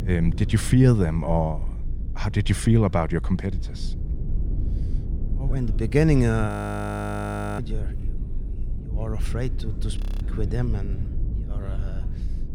um, did you fear them or how did you feel about your competitors oh in the beginning uh, rider you you are afraid to, to speak with them and your uh,